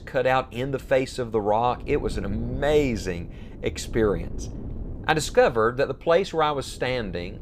cut out in the face of the rock it was an amazing experience i discovered that the place where i was standing